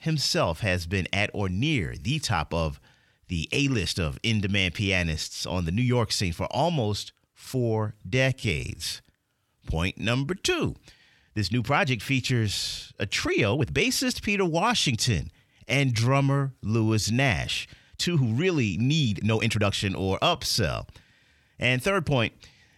himself has been at or near the top of the A list of in demand pianists on the New York scene for almost for decades. Point number 2. This new project features a trio with bassist Peter Washington and drummer Louis Nash, two who really need no introduction or upsell. And third point,